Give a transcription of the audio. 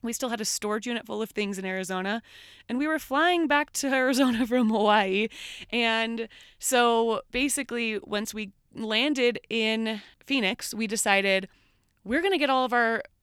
we still had a storage unit full of things in Arizona and we were flying back to Arizona from Hawaii and so basically once we landed in Phoenix we decided we're going to get all of our